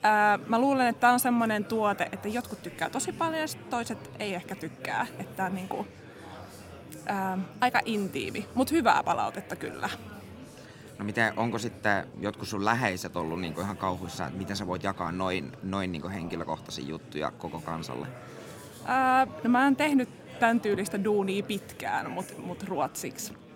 mä luulen, että tämä on semmoinen tuote, että jotkut tykkää tosi paljon ja toiset ei ehkä tykkää. Että tää on niinku, ää, aika intiimi, mutta hyvää palautetta kyllä. No miten, onko sitten jotkut sun läheiset ollut niinku ihan kauhuissa, että miten sä voit jakaa noin, noin niinku henkilökohtaisia juttuja koko kansalle? Ää, no mä en tehnyt tämän tyylistä duunia pitkään, mutta mut ruotsiksi.